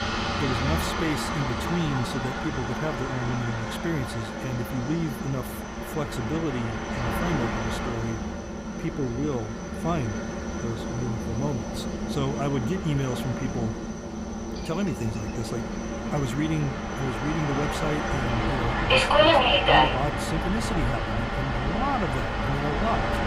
there was enough space in between so that people could have their own liminal experiences and if you leave enough flexibility in the framework of a story people will find those meaningful moments so i would get emails from people telling me things like this like. I was reading. I was reading the website, and you know, this this really odd synchronicity happened, and, and a lot of that. I mean, a lot